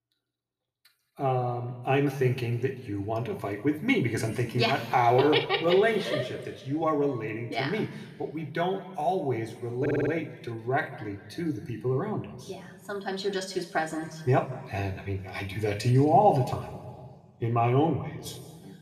um, I'm thinking that you want to fight with me because I'm thinking yeah. about our relationship that you are relating to yeah. me. But we don't always relate directly to the people around us. Yeah. Sometimes you're just who's present. Yep. And I mean, I do that to you all the time in my own ways.